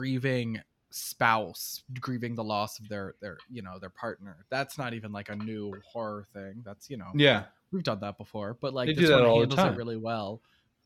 spouse grieving the loss of their their you know their partner that's not even like a new horror thing that's you know yeah we've done that before but like it does it really well